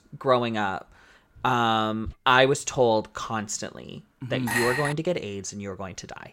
growing up um I was told constantly mm-hmm. that you are going to get AIDS and you're going to